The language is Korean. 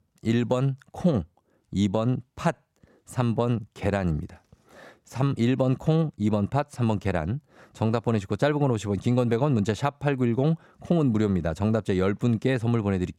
1번 콩 2번 팥 3번 계란입니다. 31번 콩 2번 팥 3번 계란 정답 보내시고 짧은 건 50원 긴건 100원 문자 샵8910 콩은 무료입니다 정답자 10분께 선물